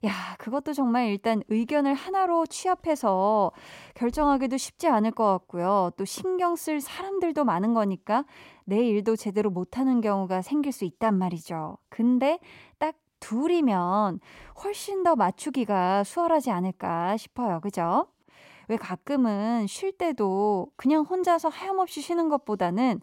야, 그것도 정말 일단 의견을 하나로 취합해서 결정하기도 쉽지 않을 것 같고요. 또 신경 쓸 사람들도 많은 거니까 내 일도 제대로 못하는 경우가 생길 수 있단 말이죠. 근데 딱 둘이면 훨씬 더 맞추기가 수월하지 않을까 싶어요. 그죠? 왜 가끔은 쉴 때도 그냥 혼자서 하염없이 쉬는 것보다는